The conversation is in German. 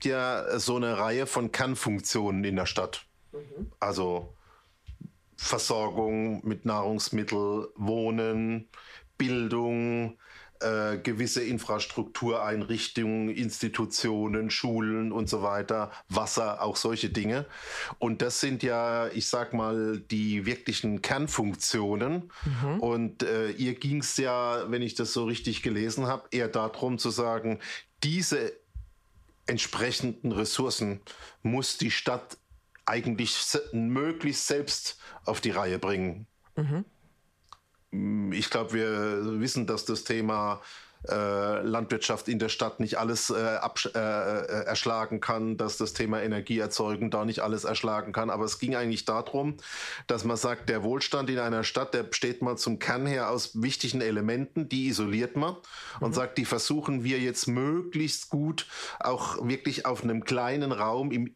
ja so eine Reihe von Kernfunktionen in der Stadt. Mhm. Also Versorgung mit Nahrungsmitteln, Wohnen, Bildung, äh, gewisse Infrastruktureinrichtungen, Institutionen, Schulen und so weiter, Wasser, auch solche Dinge. Und das sind ja, ich sag mal, die wirklichen Kernfunktionen. Mhm. Und äh, ihr ging es ja, wenn ich das so richtig gelesen habe, eher darum zu sagen, diese entsprechenden Ressourcen muss die Stadt eigentlich se- möglichst selbst auf die Reihe bringen. Mhm. Ich glaube, wir wissen, dass das Thema äh, Landwirtschaft in der Stadt nicht alles äh, absch- äh, erschlagen kann, dass das Thema Energieerzeugung da nicht alles erschlagen kann. Aber es ging eigentlich darum, dass man sagt, der Wohlstand in einer Stadt, der besteht mal zum Kern her aus wichtigen Elementen, die isoliert man. Und sagt, die versuchen wir jetzt möglichst gut auch wirklich auf einem kleinen Raum im